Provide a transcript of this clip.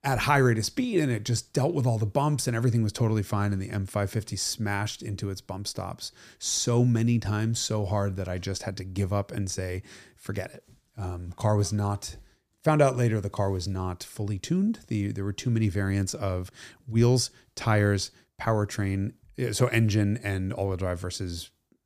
at high rate of speed, and it just dealt with all the bumps, and everything was totally fine. And the M550 smashed into its bump stops so many times, so hard that I just had to give up and say, "Forget it." Um, car was not found out later. The car was not fully tuned. The there were too many variants of wheels, tires, powertrain, so engine and all the drive versus